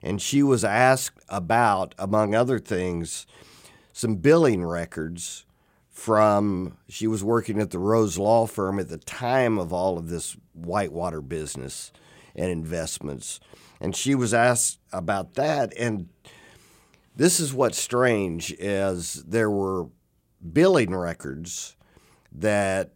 and she was asked about among other things some billing records from she was working at the Rose law firm at the time of all of this whitewater business and investments and she was asked about that and this is what's strange is there were, Billing records that